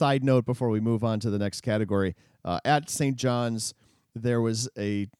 note before we move on to the next category uh, at St. John's, there was a